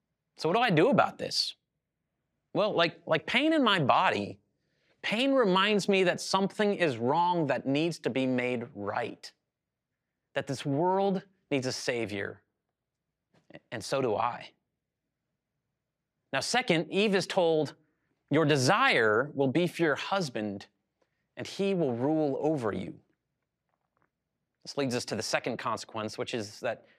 So, what do I do about this? Well, like, like pain in my body, pain reminds me that something is wrong that needs to be made right. That this world needs a savior, and so do I. Now, second, Eve is told, Your desire will be for your husband, and he will rule over you. This leads us to the second consequence, which is that